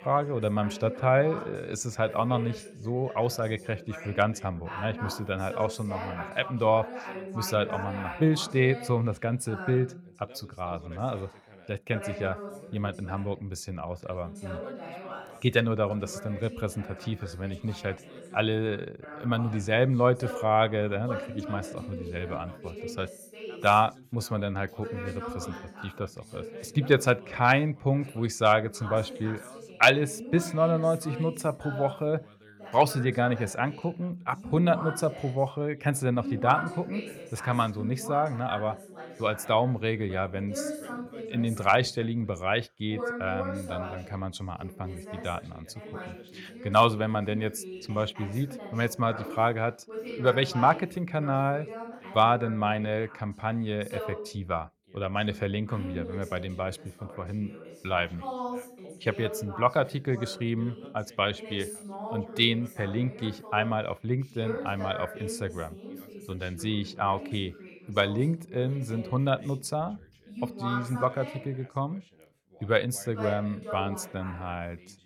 oder in meinem Stadtteil, äh, ist es halt auch noch nicht so aussagekräftig für ganz Hamburg. Ne? Ich müsste dann halt auch schon nochmal nach Eppendorf, müsste halt auch mal nach Billstedt, so um das ganze Bild abzugrasen. Ne? Also vielleicht kennt sich ja jemand in Hamburg ein bisschen aus, aber mh. Geht ja nur darum, dass es dann repräsentativ ist. Wenn ich nicht halt alle immer nur dieselben Leute frage, dann kriege ich meistens auch nur dieselbe Antwort. Das heißt, da muss man dann halt gucken, wie repräsentativ das auch ist. Es gibt jetzt halt keinen Punkt, wo ich sage, zum Beispiel alles bis 99 Nutzer pro Woche brauchst du dir gar nicht erst angucken. Ab 100 Nutzer pro Woche kannst du dann auf die Daten gucken. Das kann man so nicht sagen, ne? aber so als Daumenregel, ja, wenn es in den dreistelligen Bereich geht, ähm, dann, dann kann man schon mal anfangen, sich die Daten anzugucken. Genauso, wenn man denn jetzt zum Beispiel sieht, wenn man jetzt mal die Frage hat, über welchen Marketingkanal war denn meine Kampagne effektiver oder meine Verlinkung wieder, wenn wir bei dem Beispiel von vorhin bleiben. Ich habe jetzt einen Blogartikel geschrieben als Beispiel und den verlinke ich einmal auf LinkedIn, einmal auf Instagram. So, und dann sehe ich, ah, okay, über LinkedIn sind 100 Nutzer. Auf diesen Blogartikel gekommen. Über Instagram waren es dann halt